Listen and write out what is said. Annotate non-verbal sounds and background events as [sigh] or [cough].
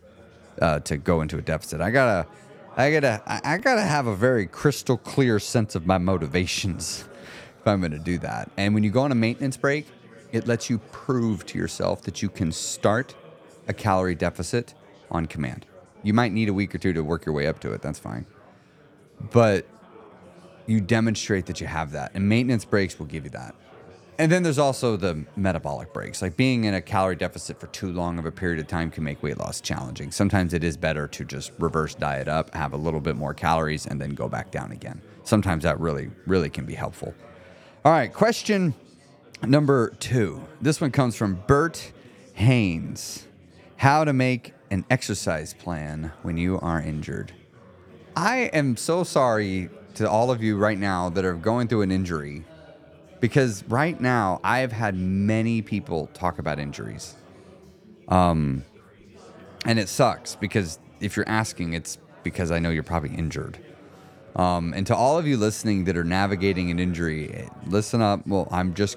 uh, to go into a deficit. I gotta, I gotta, I gotta have a very crystal clear sense of my motivations. [laughs] I'm going to do that. And when you go on a maintenance break, it lets you prove to yourself that you can start a calorie deficit on command. You might need a week or two to work your way up to it. That's fine. But you demonstrate that you have that. And maintenance breaks will give you that. And then there's also the metabolic breaks. Like being in a calorie deficit for too long of a period of time can make weight loss challenging. Sometimes it is better to just reverse diet up, have a little bit more calories, and then go back down again. Sometimes that really, really can be helpful all right question number two this one comes from bert haynes how to make an exercise plan when you are injured i am so sorry to all of you right now that are going through an injury because right now i've had many people talk about injuries um, and it sucks because if you're asking it's because i know you're probably injured um, and to all of you listening that are navigating an injury, listen up. Well, I'm just